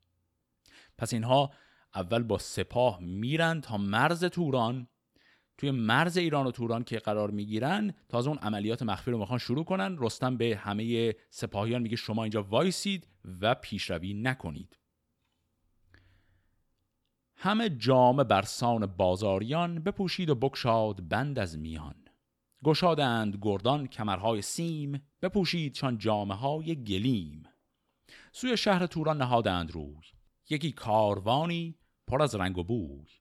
پس اینها اول با سپاه میرند تا مرز توران توی مرز ایران و توران که قرار میگیرن تا اون عملیات مخفی رو میخوان شروع کنن رستم به همه سپاهیان میگه شما اینجا وایسید و پیشروی نکنید همه جام برسان بازاریان بپوشید و بکشاد بند از میان گشادند گردان کمرهای سیم بپوشید چان جامه های گلیم سوی شهر توران نهادند روی یکی کاروانی پر از رنگ و بوی